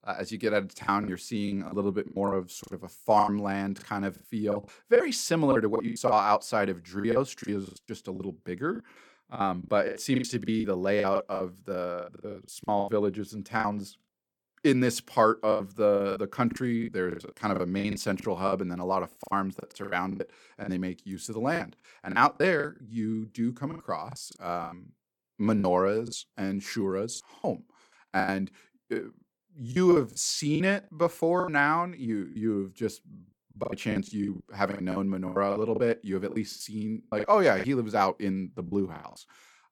as you get out of town you're seeing a little bit more of sort of a farmland kind of feel very similar to what you saw outside of Drio drios, drios is just a little bigger um, but it seems to be the layout of the the small villages and towns in this part of the, the country, there's kind of a main central hub and then a lot of farms that surround it, and they make use of the land. And out there, you do come across um, Menorah's and Shura's home. And uh, you have seen it before now. You, you've just, by chance, you having known Menorah a little bit, you have at least seen, like, oh yeah, he lives out in the blue house.